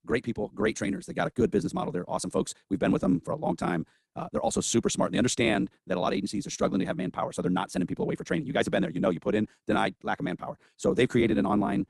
great people, great trainers. They got a good business model. They're awesome folks. We've been with them for a long time. Uh, they're also super smart. And they understand that a lot of agencies are struggling to have manpower so they're not sending people away for training you guys have been there you know you put in denied lack of manpower so they've created an online